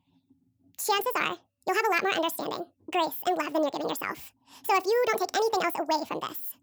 Chances are you'll have a lot more understanding, grace, and love than you're giving yourself. So if you don't take anything else away from this,